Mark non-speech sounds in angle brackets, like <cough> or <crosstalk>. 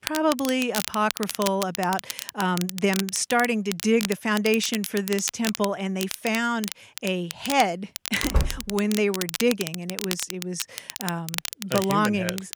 probably apocryphal about um, them starting to dig the foundation for this temple, and they found a head <laughs> when they were digging. And it was, it was um, belonging